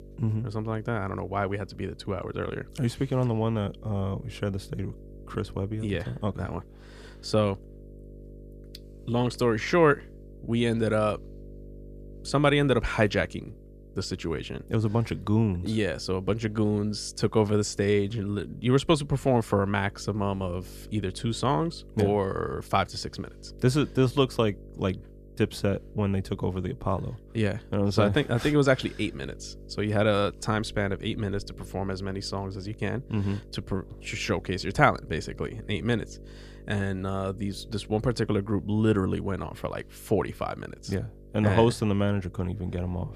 Mm-hmm. Or something like that. I don't know why we had to be the two hours earlier. Are you speaking on the one that uh, we shared the stage with Chris Webby? Yeah, Okay. that one. So, long story short, we ended up. Somebody ended up hijacking the situation. It was a bunch of goons. Yeah, so a bunch of goons took over the stage, and you were supposed to perform for a maximum of either two songs yeah. or five to six minutes. This is. This looks like like. Tip set when they took over the Apollo. Yeah, you know so saying? I think I think it was actually eight minutes. So you had a time span of eight minutes to perform as many songs as you can mm-hmm. to, pr- to showcase your talent, basically in eight minutes. And uh these this one particular group literally went on for like forty five minutes. Yeah, and the and, host and the manager couldn't even get them